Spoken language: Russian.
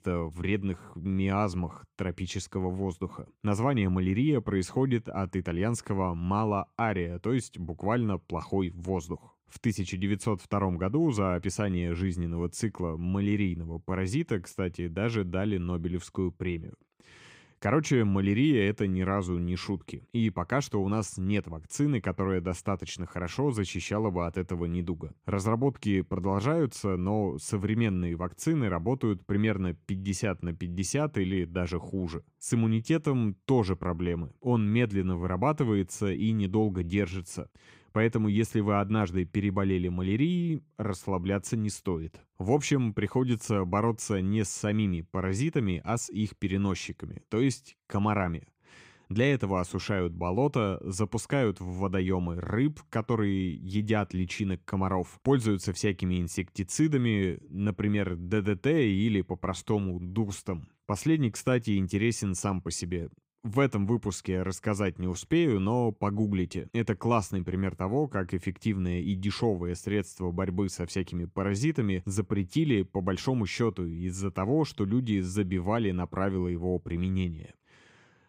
вредных миазмах тропического воздуха. Название малярия происходит от итальянского «мала-ария», то есть буквально «плохой воздух». В 1902 году за описание жизненного цикла малярийного паразита, кстати, даже дали Нобелевскую премию. Короче, малярия — это ни разу не шутки. И пока что у нас нет вакцины, которая достаточно хорошо защищала бы от этого недуга. Разработки продолжаются, но современные вакцины работают примерно 50 на 50 или даже хуже. С иммунитетом тоже проблемы. Он медленно вырабатывается и недолго держится. Поэтому, если вы однажды переболели малярией, расслабляться не стоит. В общем, приходится бороться не с самими паразитами, а с их переносчиками, то есть комарами. Для этого осушают болото, запускают в водоемы рыб, которые едят личинок комаров, пользуются всякими инсектицидами, например, ДДТ или по-простому дустом. Последний, кстати, интересен сам по себе. В этом выпуске рассказать не успею, но погуглите. Это классный пример того, как эффективное и дешевое средство борьбы со всякими паразитами запретили по большому счету из-за того, что люди забивали на правила его применения.